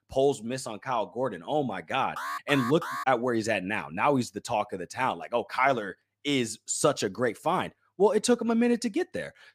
polls miss on Kyle Gordon? Oh my God. And look at where he's at now. Now he's the talk of the town. Like, oh, Kyler is such a great find. Well, it took him a minute to get there.